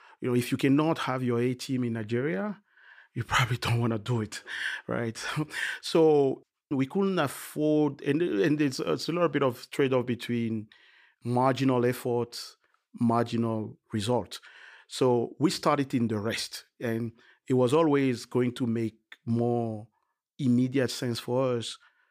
you know, if you cannot have your A team in Nigeria, you probably don't want to do it, right? so. We couldn't afford, and and it's it's a little bit of trade off between marginal effort, marginal result. So we started in the rest, and it was always going to make more immediate sense for us